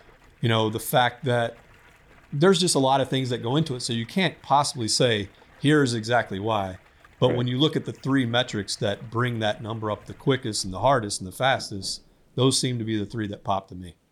you know the fact that there's just a lot of things that go into it so you can't possibly say here's exactly why. But okay. when you look at the three metrics that bring that number up the quickest and the hardest and the fastest those seem to be the three that popped to me.